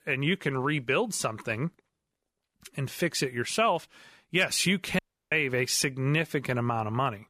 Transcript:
and you can rebuild something and fix it yourself, yes, you can save a significant amount of money.